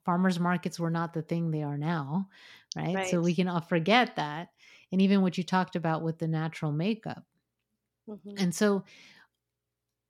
Farmers markets were not the thing they are now, right? right? So we can all forget that. And even what you talked about with the natural makeup. Mm-hmm. And so,